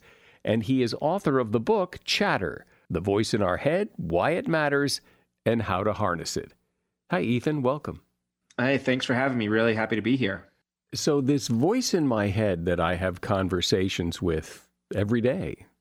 And he is author of the book Chatter, The Voice in Our Head, Why It Matters, and How to Harness It. Hi, Ethan. Welcome. Hey, thanks for having me. Really happy to be here. So, this voice in my head that I have conversations with every day